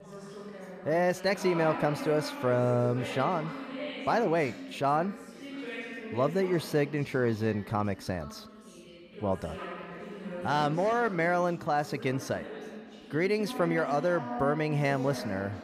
This next email comes to us from Sean. By the way, Sean, love that your signature is in Comic Sans. Well done. Uh, more Maryland Classic insight. Greetings from your other Birmingham listener,